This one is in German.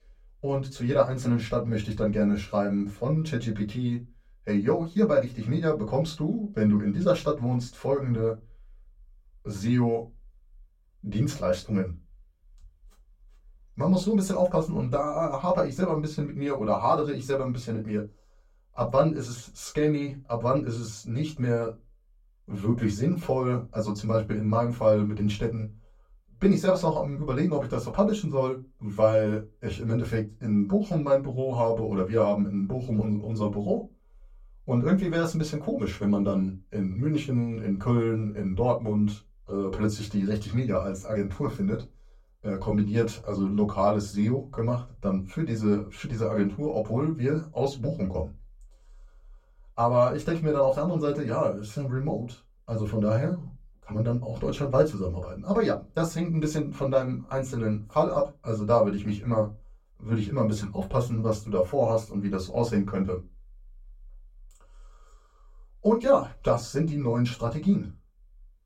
und zu jeder einzelnen Stadt möchte ich dann gerne schreiben von ChatGPT: Hey yo, hier bei richtig Media bekommst du, wenn du in dieser Stadt wohnst, folgende SEO Dienstleistungen. Man muss nur ein bisschen aufpassen und da hapere ich selber ein bisschen mit mir oder hadere ich selber ein bisschen mit mir. Ab wann ist es scammy? Ab wann ist es nicht mehr wirklich sinnvoll. Also zum Beispiel in meinem Fall mit den Städten bin ich selbst auch am Überlegen, ob ich das verpublishen so soll, weil ich im Endeffekt in Bochum mein Büro habe oder wir haben in Bochum unser Büro. Und irgendwie wäre es ein bisschen komisch, wenn man dann in München, in Köln, in Dortmund äh, plötzlich die richtig Media als Agentur findet, äh, kombiniert, also lokales SEO gemacht, dann für diese für diese Agentur, obwohl wir aus Bochum kommen. Aber ich denke mir dann auf der anderen Seite, ja, es ist ja remote. Also von daher kann man dann auch deutschlandweit zusammenarbeiten. Aber ja, das hängt ein bisschen von deinem einzelnen Fall ab. Also da würde ich mich immer, würde ich immer ein bisschen aufpassen, was du da vorhast und wie das aussehen könnte. Und ja, das sind die neuen Strategien.